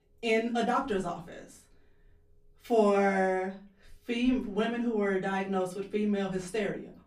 in a doctor's office for fem- women who were diagnosed with female hysteria